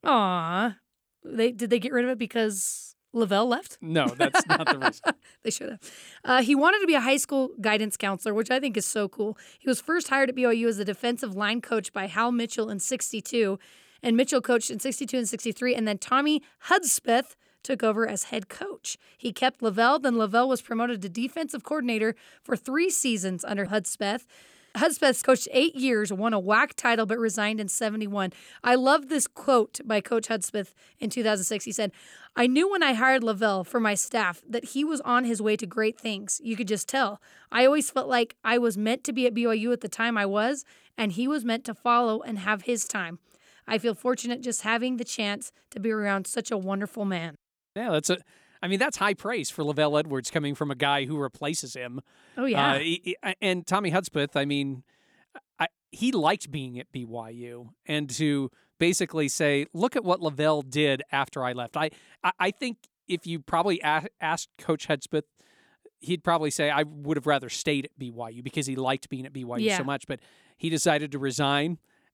Aww. They Did they get rid of it because... Lavelle left? No, that's not the reason. they should have. Uh, he wanted to be a high school guidance counselor, which I think is so cool. He was first hired at BOU as a defensive line coach by Hal Mitchell in 62, and Mitchell coached in 62 and 63. And then Tommy Hudspeth took over as head coach. He kept Lavelle, then, Lavelle was promoted to defensive coordinator for three seasons under Hudspeth. Hudspeth's coached eight years, won a whack title, but resigned in 71. I love this quote by Coach Hudspeth in 2006. He said, I knew when I hired Lavelle for my staff that he was on his way to great things. You could just tell. I always felt like I was meant to be at BYU at the time I was, and he was meant to follow and have his time. I feel fortunate just having the chance to be around such a wonderful man. Yeah, that's it. A- I mean, that's high praise for Lavelle Edwards coming from a guy who replaces him. Oh, yeah. Uh, he, he, and Tommy Hudspeth, I mean, I, he liked being at BYU. And to basically say, look at what Lavelle did after I left. I, I think if you probably asked ask Coach Hudspeth, he'd probably say, I would have rather stayed at BYU because he liked being at BYU yeah. so much. But he decided to resign